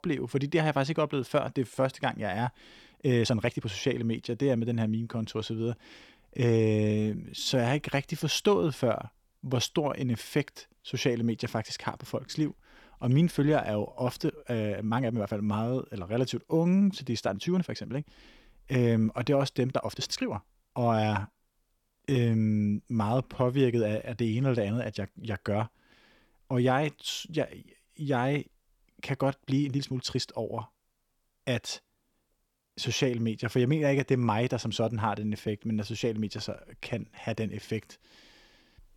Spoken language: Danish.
fordi det har jeg faktisk ikke oplevet før, det er første gang, jeg er øh, sådan rigtig på sociale medier, det er med den her meme-konto osv. Så, øh, så jeg har ikke rigtig forstået før, hvor stor en effekt sociale medier faktisk har på folks liv. Og mine følger er jo ofte, øh, mange af dem i hvert fald meget eller relativt unge, så de er i starten af 20'erne for eksempel. Ikke? Øh, og det er også dem, der oftest skriver og er... Øhm, meget påvirket af det ene eller det andet, at jeg, jeg gør. Og jeg, jeg, jeg kan godt blive en lille smule trist over, at sociale medier, for jeg mener ikke, at det er mig, der som sådan har den effekt, men at sociale medier så kan have den effekt.